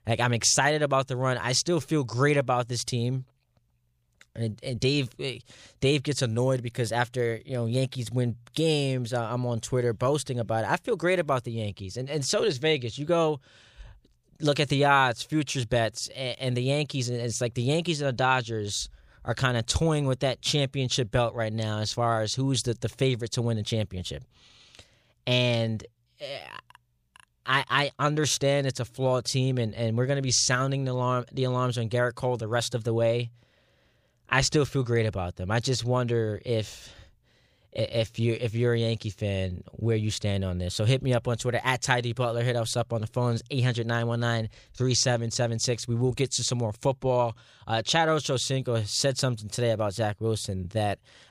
like, I'm excited about the run. I still feel great about this team. And, and Dave Dave gets annoyed because after you know Yankees win games, I'm on Twitter boasting about it. I feel great about the Yankees and, and so does Vegas. You go look at the odds, futures bets and, and the Yankees and it's like the Yankees and the Dodgers are kind of toying with that championship belt right now as far as who's the, the favorite to win the championship. And I, I understand it's a flawed team and, and we're going to be sounding the alarm the alarms on Garrett Cole the rest of the way. I still feel great about them. I just wonder if, if you if you're a Yankee fan, where you stand on this. So hit me up on Twitter at Tidy Butler. Hit us up on the phones 800-919-3776. We will get to some more football. Uh, Chad Cinco said something today about Zach Wilson that